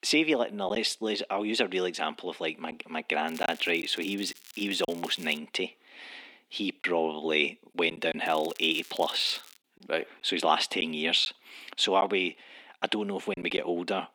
Say if you no, let, let's, I'll use a real example of like my my granddad, right? So he was, he was almost 90. He probably went downhill 80 plus. Right. right. So, his last 10 years. So, are we, I don't know if when we get older,